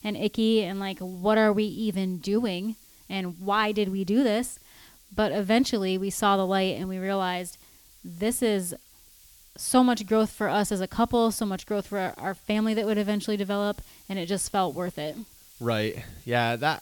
and icky and like what are we even doing and why did we do this? But eventually we saw the light and we realized this is so much growth for us as a couple, so much growth for our, our family that would eventually develop and it just felt worth it. Right. Yeah, that